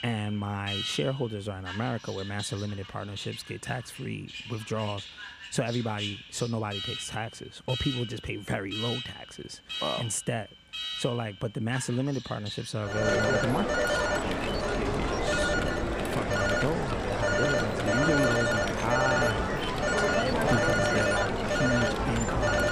and my shareholders are in America where master limited partnerships get tax-free withdrawals. So everybody, so nobody pays taxes, or people just pay very low taxes wow. instead. So like, but the master limited partnerships are available in open markets, mm. so you could just. Fuck around with those and get high dividends, and usually those give you high dividends wow. because they're like huge income,